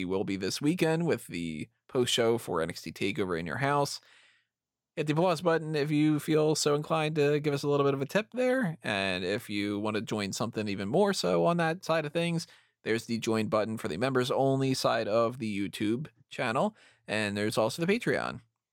will be this weekend with the post show for NXT TakeOver in your house. Hit the pause button if you feel so inclined to give us a little bit of a tip there. And if you want to join something even more so on that side of things, there's the join button for the members only side of the YouTube. Channel, and there's also the Patreon.